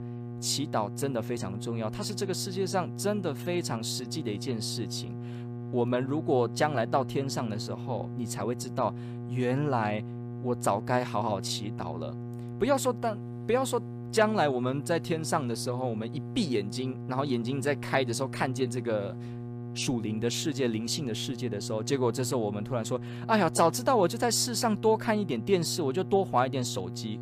，祈祷真的非常重要，它是这个世界上真的非常实际的一件事情。我们如果将来到天上的时候，你才会知道，原来我早该好好祈祷了。不要说当，不要说将来我们在天上的时候，我们一闭眼睛，然后眼睛在开的时候看见这个属灵的世界、灵性的世界的时候，结果这时候我们突然说：“哎呀，早知道我就在世上多看一点电视，我就多划一点手机